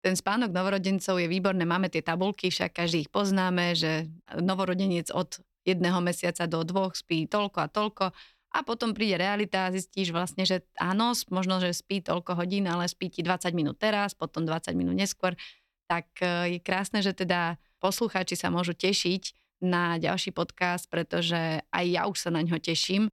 ten spánok novorodencov je výborné, máme tie tabulky, však každý ich poznáme, že novorodenec od jedného mesiaca do dvoch spí toľko a toľko a potom príde realita a zistíš vlastne, že áno, možno, že spí toľko hodín, ale spí ti 20 minút teraz, potom 20 minút neskôr, tak je krásne, že teda poslucháči sa môžu tešiť na ďalší podcast, pretože aj ja už sa na ňo teším.